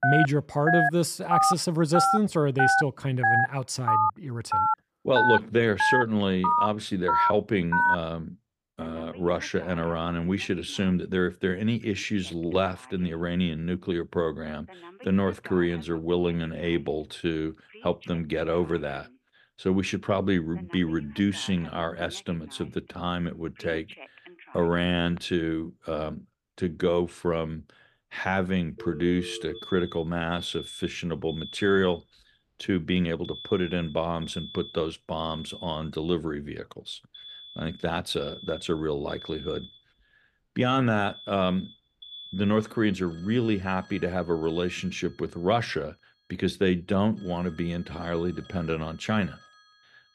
major part of this axis of resistance, or are they still kind of an outside irritant? Well, look. They're certainly obviously they're helping um, uh, Russia and Iran, and we should assume that there. If there are any issues left in the Iranian nuclear program, the North Koreans are willing and able to help them get over that. So we should probably re- be reducing our estimates of the time it would take Iran to um, to go from having produced a critical mass of fissionable material. To being able to put it in bombs and put those bombs on delivery vehicles. I think that's a, that's a real likelihood. Beyond that, um, the North Koreans are really happy to have a relationship with Russia because they don't want to be entirely dependent on China.